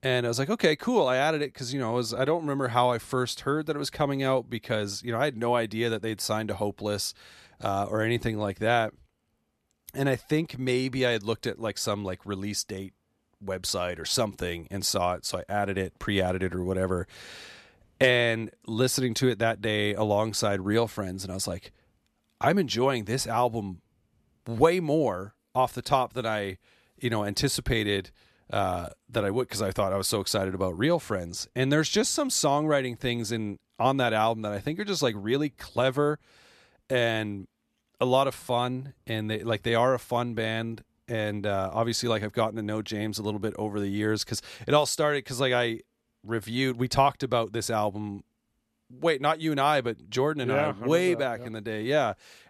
and I was like, okay, cool. I added it because you know, was, I don't remember how I first heard that it was coming out because you know, I had no idea that they'd signed to hopeless uh, or anything like that. And I think maybe I had looked at like some like release date website or something and saw it, so I added it, pre-added it, or whatever. And listening to it that day alongside real friends, and I was like, I'm enjoying this album way more off the top than I, you know, anticipated. Uh, that I would because I thought I was so excited about Real Friends and there's just some songwriting things in on that album that I think are just like really clever and a lot of fun and they like they are a fun band and uh, obviously like I've gotten to know James a little bit over the years because it all started because like I reviewed we talked about this album wait not you and i but jordan and yeah, i way back yeah. in the day yeah